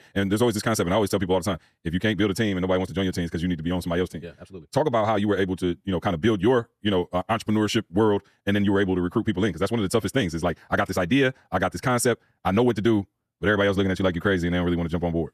And there's always this concept, and I always tell people all the time: if you can't build a team and nobody wants to join your teams, because you need to be on somebody else's team. Yeah, absolutely. Talk about how you were able to, you know, kind of build your, you know, uh, entrepreneurship world. And then you were able to recruit people in because that's one of the toughest things. Is like I got this idea, I got this concept, I know what to do, but everybody else looking at you like you're crazy, and they don't really want to jump on board.